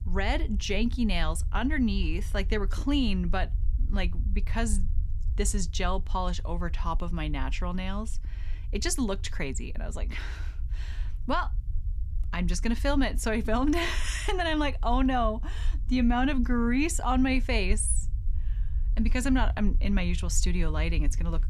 red janky nails underneath like they were clean but like because this is gel polish over top of my natural nails it just looked crazy and I was like well I'm just going to film it so I filmed it and then I'm like oh no the amount of grease on my face and because I'm not I'm in my usual studio lighting it's going to look